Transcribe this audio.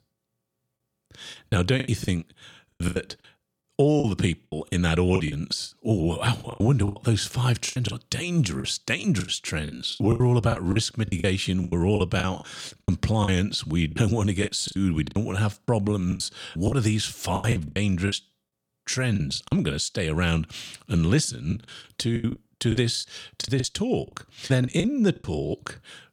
Now, don't you think that all the people in that audience, oh well, I wonder what those five trends are? Dangerous, dangerous trends. We're all about risk mitigation, we're all about compliance, we don't want to get sued, we don't want to have problems. What are these five dangerous trends? I'm gonna stay around and listen to to this to this talk. Then in the talk,